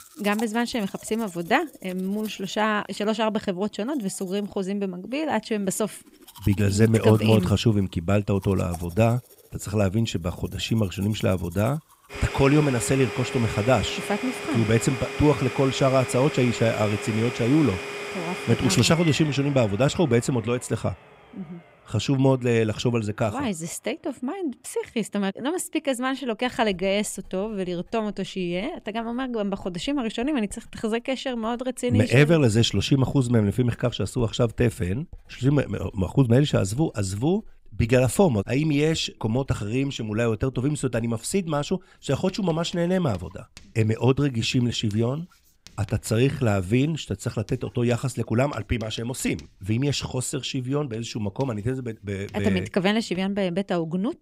גם בזמן שהם מחפשים עבודה, הם מול שלושה, שלוש ארבע חברות שונות וסוגרים חוזים במקביל, עד שהם בסוף מתקבעים. בגלל זה מתקבעים. מאוד מאוד חשוב, אם קיבלת אותו לעבודה, אתה צריך להבין שבחודשים הראשונים של העבודה, אתה כל יום מנסה לרכוש אותו מחדש. תקופת מבחן. כי הוא בעצם פתוח לכל שאר ההצעות שהי, הרציניות שהיו לו. מטורף לגמרי. הוא שלושה חודשים ראשונים בעבודה שלך, הוא בעצם עוד לא אצלך. Mm-hmm. חשוב מאוד ל- לחשוב על זה ככה. וואי, wow, זה state of mind פסיכי, זאת אומרת, לא מספיק הזמן שלוקח לך לגייס אותו ולרתום אותו שיהיה, אתה גם אומר, גם בחודשים הראשונים אני צריך לחזק קשר מאוד רציני. מעבר ש... לזה, 30% מהם, לפי מחקר שעשו עכשיו תפן, 30% מהאלה שעזבו, עזבו. בגלל הפורמות. האם יש קומות אחרים שהם אולי יותר טובים? זאת אומרת, אני מפסיד משהו שיכול להיות שהוא ממש נהנה מהעבודה. הם מאוד רגישים לשוויון, אתה צריך להבין שאתה צריך לתת אותו יחס לכולם על פי מה שהם עושים. ואם יש חוסר שוויון באיזשהו מקום, אני אתן, אתן את זה ב... ב- אתה ב- מתכוון לשוויון בהיבט